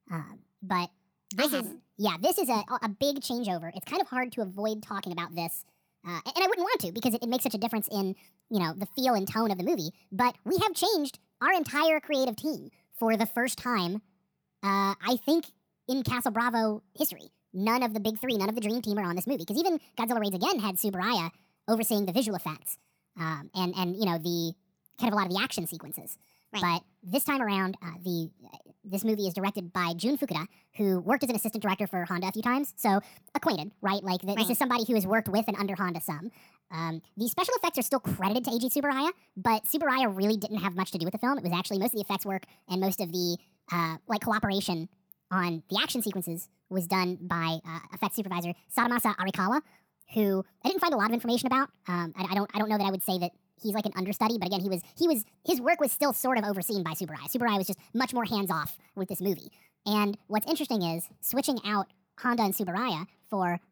but this I hadn't. is yeah this is a, a big changeover it's kind of hard to avoid talking about this uh, and i wouldn't want to because it, it makes such a difference in you know the feel and tone of the movie but we have changed our entire creative team for the first time, uh, I think in Castle Bravo history, none of the big three, none of the dream team are on this movie because even Godzilla Raids again had Subaruia overseeing the visual effects, um, and and you know, the kind of a lot of the action sequences, right? But this time around, uh, the uh, this movie is directed by Jun Fukuda. Who worked as an assistant director for Honda a few times, so acquainted, right? Like the, right. this is somebody who has worked with and under Honda some. um, The special effects are still credited to A.G. Subaraya, but Subaraya really didn't have much to do with the film. It was actually most of the effects work and most of the uh, like cooperation on the action sequences was done by uh, effect supervisor Sadamasa Arikawa, who I didn't find a lot of information about. Um, I, I don't I don't know that I would say that he's like an understudy, but again, he was he was his work was still sort of overseen by Subaraya. Subaraya was just much more hands off with this movie. And what's interesting is switching out Honda and Subaraya for